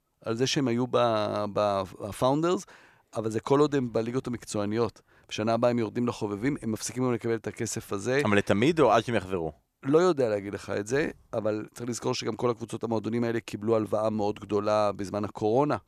על זה שהם היו ב אבל זה כל עוד הם בליגות המקצועניות, בשנה הבאה הם יורדים לחובבים, הם מפסיקים היום לקבל את הכסף הזה. אבל לתמיד או עד שהם יחזרו? לא יודע להגיד לך את זה, אבל צריך לזכור שגם כל הקבוצות המועדונים האלה קיבלו הלוואה מאוד גדולה בזמן הקורונה,